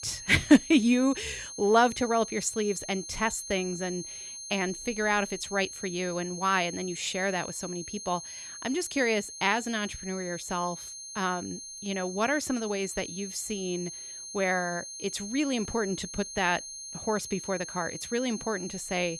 you love to roll up your sleeves and test things and and figure out if it's right for you and why, and then you share that with so many people. I'm just curious, as an entrepreneur yourself, um, you know, what are some of the ways that you've seen where it's really important to put that horse before the car? It's really important to say